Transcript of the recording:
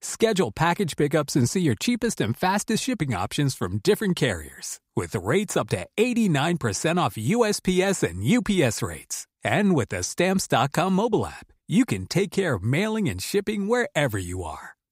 Schedule package pickups and see your cheapest and fastest shipping options from different carriers, with rates up to 89% off USPS and UPS rates. And with the Stamps.com mobile app, you can take care of mailing and shipping wherever you are.